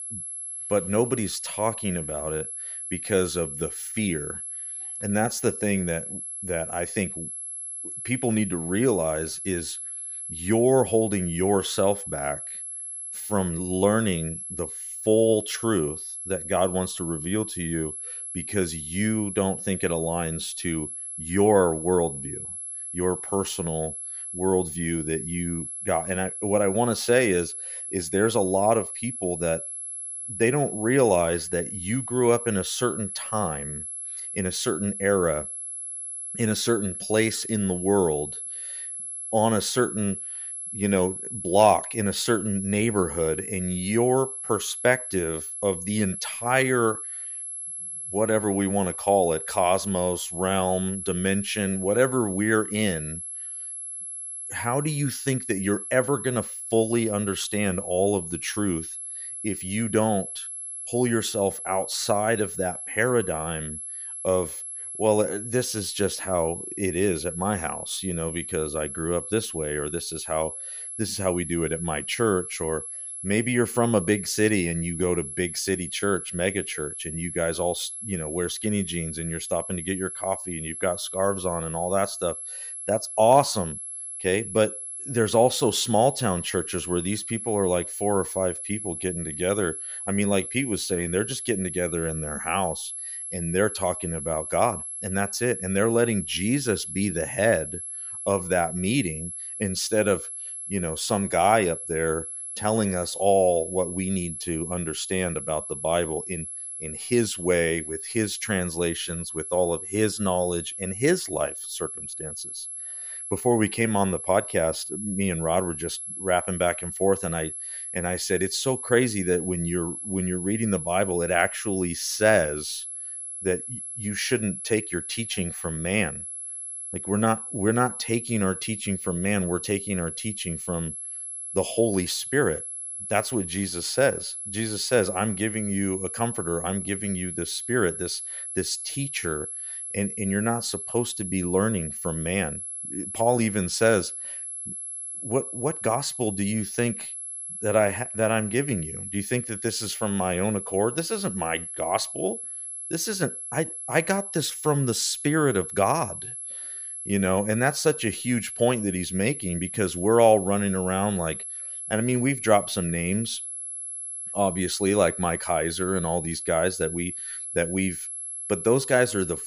but nobody's talking about it because of the fear and that's the thing that that i think people need to realize is you're holding yourself back from learning the full truth that god wants to reveal to you because you don't think it aligns to your worldview your personal worldview that you got and I, what i want to say is is there's a lot of people that they don't realize that you grew up in a certain time in a certain era in a certain place in the world on a certain you know block in a certain neighborhood and your perspective of the entire whatever we want to call it cosmos realm dimension whatever we're in how do you think that you're ever going to fully understand all of the truth if you don't pull yourself outside of that paradigm of well this is just how it is at my house, you know, because I grew up this way or this is how this is how we do it at my church or maybe you're from a big city and you go to big city church, mega church and you guys all, you know, wear skinny jeans and you're stopping to get your coffee and you've got scarves on and all that stuff. That's awesome, okay? But there's also small town churches where these people are like four or five people getting together i mean like pete was saying they're just getting together in their house and they're talking about god and that's it and they're letting jesus be the head of that meeting instead of you know some guy up there telling us all what we need to understand about the bible in in his way with his translations with all of his knowledge and his life circumstances before we came on the podcast, me and Rod were just rapping back and forth. And I and I said, It's so crazy that when you're when you're reading the Bible, it actually says that you shouldn't take your teaching from man. Like we're not, we're not taking our teaching from man. We're taking our teaching from the Holy Spirit. That's what Jesus says. Jesus says, I'm giving you a comforter. I'm giving you the spirit, this, this teacher. And and you're not supposed to be learning from man. Paul even says what what gospel do you think that i ha- that i'm giving you do you think that this is from my own accord this isn't my gospel this isn't i i got this from the spirit of god you know and that's such a huge point that he's making because we're all running around like and i mean we've dropped some names obviously like mike heiser and all these guys that we that we've but those guys are the